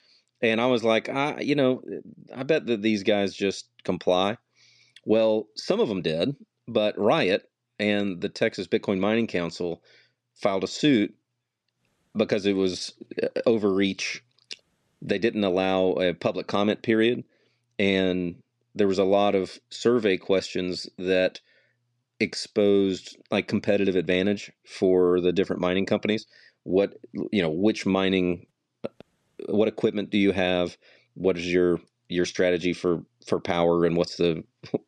and i was like i you know i bet that these guys just comply well some of them did but riot and the texas bitcoin mining council filed a suit because it was overreach they didn't allow a public comment period and there was a lot of survey questions that exposed like competitive advantage for the different mining companies what you know which mining what equipment do you have what is your your strategy for for power and what's